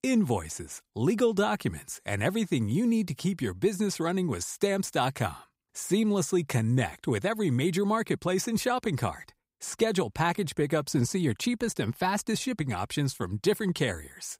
invoices, legal documents, and everything you need to keep your business running with Stamps.com seamlessly connect with every major marketplace and shopping cart. Schedule package pickups and see your cheapest and fastest shipping options from different carriers.